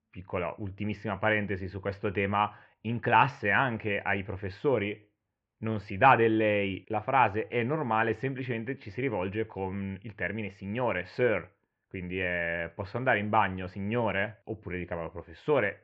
Piccola, ultimissima parentesi su questo tema, in classe anche ai professori non si dà del lei. La frase è normale, semplicemente ci si rivolge con il termine signore, sir. Quindi è posso andare in bagno, signore? Oppure diciamo professore,